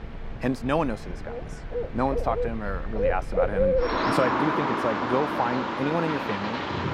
And no one knows who this guy is. No one's talked to him or really asked about him. And, and so I do think it's like, go find anyone in your family,